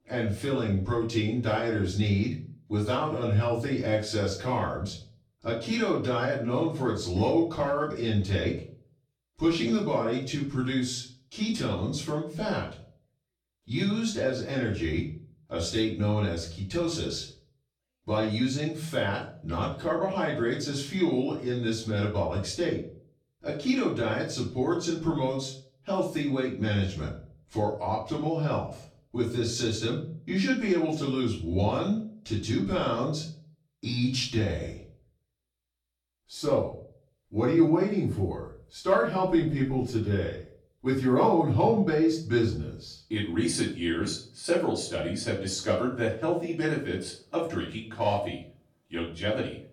and filling protein dieters need without unhealthy excess carbs. A keto diet known for its low carb intake, pushing the body to produce ketones from fat. Used as energy, a state known as ketosis, by using fat, not carbohydrates, as fuel in this metabolic state. A keto diet supports and promotes healthy weight management for optimal health. With this system, you should be able to lose one to two pounds each day. So, what are you waiting for? Start helping people today. With your own home-based business, in recent years, several studies have discovered the healthy benefits of drinking coffee. Youngevity